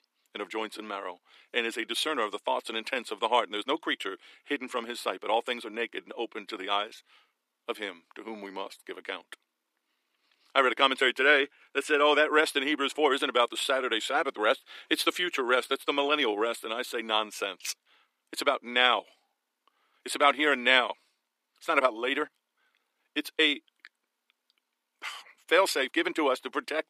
and of joints and marrow. And is a discerner of the thoughts and intents of the heart. And there is no creature hidden from his sight, but all things are naked and open to the eyes of him to whom we must give account. I read a commentary today that said, Oh, that rest in Hebrews 4 isn't about the Saturday Sabbath rest, it's the future rest, that's the millennial rest. And I say, Nonsense. It's about now, it's about here and now. It's not about later. It's a fail-safe given to us to